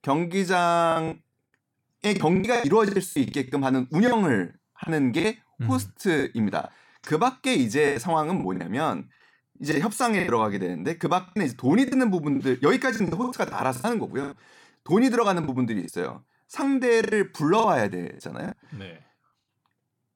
경기장의 경기가 이루어질 수 있게끔 하는 운영을 하는 게 호스트입니다. 음. 그 밖에 이제 상황은 뭐냐면, 이제 협상에 들어가게 되는데, 그 밖에는 이제 돈이 드는 부분들, 여기까지는 이제 호스트가 다 알아서 하는 거고요. 돈이 들어가는 부분들이 있어요. 상대를 불러와야 되잖아요. 네.